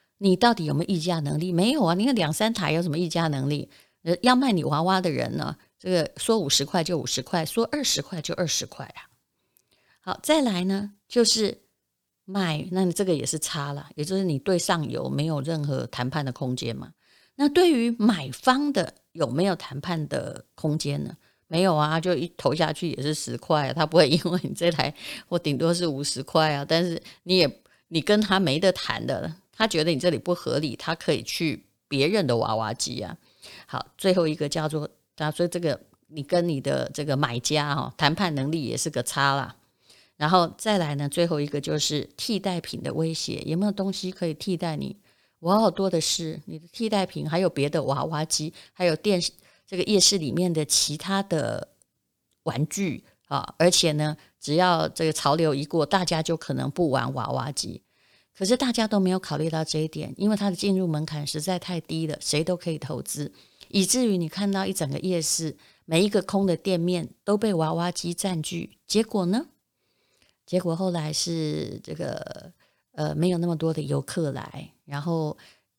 你到底有没有议价能力？没有啊，你看两三台有什么议价能力？要卖你娃娃的人呢、哦，这个说五十块就五十块，说二十块就二十块啊。好，再来呢就是卖，那你这个也是差了，也就是你对上游没有任何谈判的空间嘛。那对于买方的。有没有谈判的空间呢？没有啊，就一投下去也是十块、啊，他不会因为你这台，我顶多是五十块啊，但是你也你跟他没得谈的，他觉得你这里不合理，他可以去别人的娃娃机啊。好，最后一个叫做，他说这个你跟你的这个买家哈，谈判能力也是个差了。然后再来呢，最后一个就是替代品的威胁，有没有东西可以替代你？娃娃多的是，你的替代品还有别的娃娃机，还有电视这个夜市里面的其他的玩具啊。而且呢，只要这个潮流一过，大家就可能不玩娃娃机。可是大家都没有考虑到这一点，因为它的进入门槛实在太低了，谁都可以投资，以至于你看到一整个夜市每一个空的店面都被娃娃机占据。结果呢？结果后来是这个呃，没有那么多的游客来。然后